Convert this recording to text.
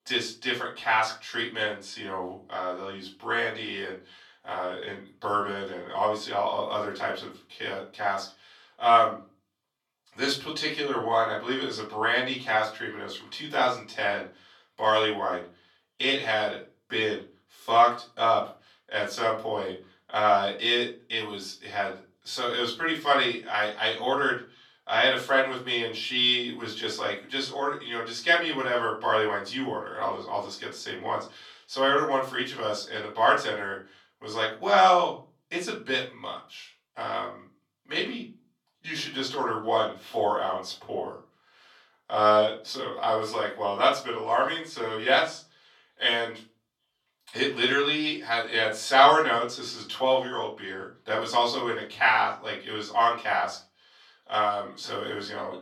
dis- different cask treatments you know uh, they'll use brandy and, uh, and bourbon and obviously all, all other types of cask um, this particular one i believe it was a brandy cask treatment it was from 2010 barley wine it had been fucked up at some point. Uh, it it was it had so it was pretty funny. I I ordered I had a friend with me and she was just like, just order, you know just get me whatever barley wines you order. I'll just'll just get the same ones. So I ordered one for each of us and the bartender was like, well, it's a bit much. Um, maybe you should just order one four ounce pour. Uh, so I was like, well, that's a bit alarming. So yes. And it literally had it had sour notes. This is a 12 year old beer that was also in a cask, like it was on cask. Um, so it was you know,